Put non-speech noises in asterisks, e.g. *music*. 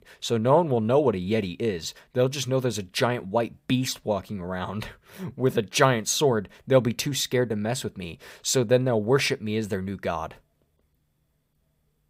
So no one will know what a yeti is. They'll just know there's a giant white beast walking around *laughs* with a giant sword. They'll be too scared to mess with me, so then they'll worship me as their new god.